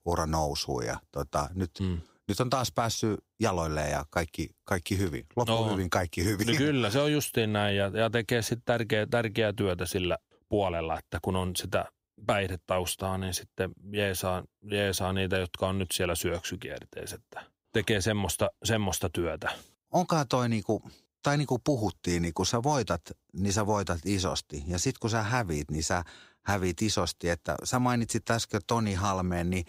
ura nousuun. Tota, nyt, mm. nyt, on taas päässyt jaloilleen ja kaikki, kaikki hyvin. Loppu no. hyvin, kaikki hyvin. No, no kyllä, se on justin näin ja, ja tekee sitten tärkeä, tärkeää työtä sillä puolella, että kun on sitä päihdetaustaa, niin sitten jeesaa, saa niitä, jotka on nyt siellä syöksykierteessä, että tekee semmoista, semmoista työtä. onkaa toi niinku, tai niin kuin puhuttiin, niin kun sä voitat, niin sä voitat isosti. Ja sitten kun sä hävit, niin sä hävit isosti. Että sä mainitsit äsken Toni Halmeen,